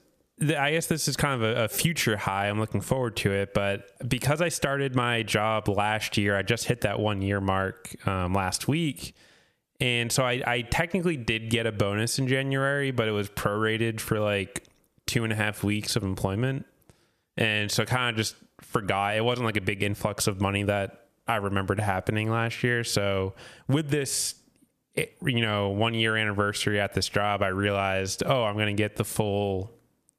the, I guess this is kind of a, a future high. I'm looking forward to it, but because I started my job last year, I just hit that one year mark um, last week, and so I, I technically did get a bonus in January, but it was prorated for like two and a half weeks of employment, and so kind of just forgot. It wasn't like a big influx of money that i remembered happening last year so with this you know one year anniversary at this job i realized oh i'm going to get the full